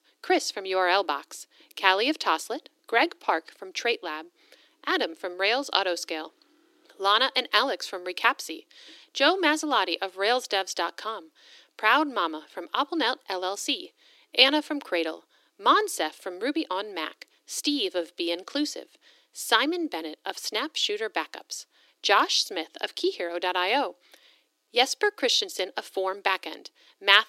Chris from URL Box, Callie of Toslet, Greg Park from Trait lab Adam from Rails Autoscale, Lana and Alex from Recapsi, Joe Mazzalotti of Railsdevs.com, Proud Mama from Opelnet LLC. Anna from Cradle. Moncef from Ruby on Mac. Steve of Be Inclusive. Simon Bennett of Snapshooter Backups. Josh Smith of Keyhero.io. Jesper Christensen of Form Backend.